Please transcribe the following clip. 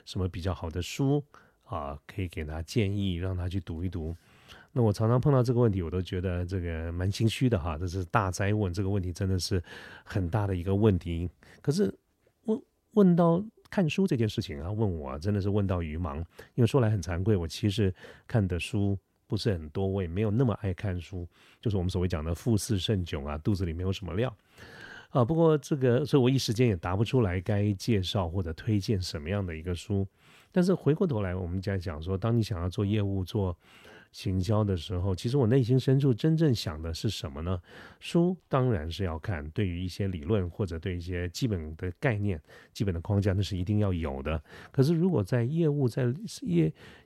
什么比较好的书啊，可以给他建议，让他去读一读。那我常常碰到这个问题，我都觉得这个蛮心虚的哈，这是大灾问这个问题，真的是很大的一个问题。可是问问到。看书这件事情啊，问我、啊、真的是问到愚盲，因为说来很惭愧，我其实看的书不是很多，我也没有那么爱看书，就是我们所谓讲的富士、圣窘啊，肚子里面有什么料啊？不过这个，所以我一时间也答不出来该介绍或者推荐什么样的一个书。但是回过头来，我们在讲说，当你想要做业务做。行销的时候，其实我内心深处真正想的是什么呢？书当然是要看，对于一些理论或者对一些基本的概念、基本的框架，那是一定要有的。可是如果在业务、在业